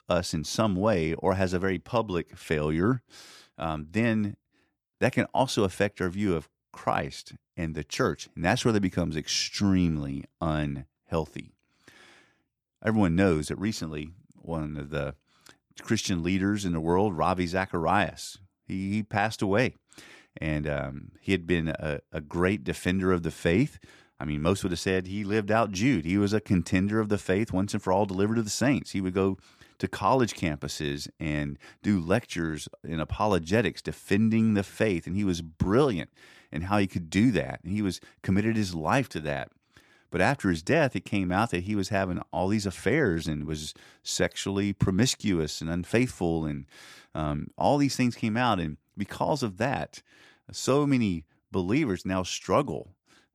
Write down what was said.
us in some way or has a very public failure, um, then that can also affect our view of Christ and the church. And that's where that becomes extremely unhealthy. Everyone knows that recently, one of the Christian leaders in the world, Ravi Zacharias, he passed away and um, he had been a, a great defender of the faith. I mean, most would have said he lived out Jude. He was a contender of the faith once and for all, delivered to the saints. He would go to college campuses and do lectures in apologetics, defending the faith. And he was brilliant in how he could do that. And he was committed his life to that. But after his death, it came out that he was having all these affairs and was sexually promiscuous and unfaithful, and um, all these things came out. And because of that, so many believers now struggle